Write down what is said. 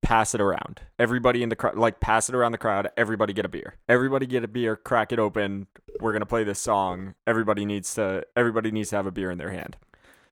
pass it around. Everybody in the crowd like pass it around the crowd. Everybody get a beer. Everybody get a beer. Crack it open. We're gonna play this song. Everybody needs to everybody needs to have a beer in their hand.